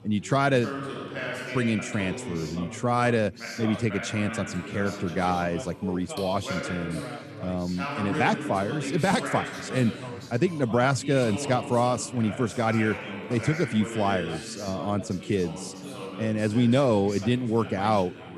and you try to bring in transfers, and you try to maybe take a chance on some character guys like Maurice Washington, um, and it backfires, it backfires. And I think Nebraska and Scott Frost, when he first got here, they took a few flyers uh, on some kids, and as we know, it didn't work out